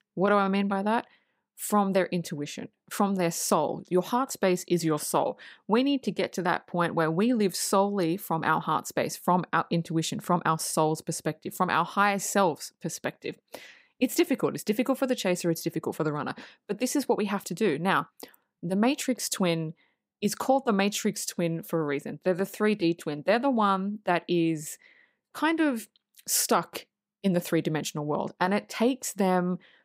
What do I mean by that? from their intuition from their soul your heart space is your soul we need to get to that point where we live solely from our heart space from our intuition from our soul's perspective from our higher selves perspective it's difficult it's difficult for the chaser it's difficult for the runner but this is what we have to do now the matrix twin is called the matrix twin for a reason they're the 3d twin they're the one that is kind of stuck in the three dimensional world and it takes them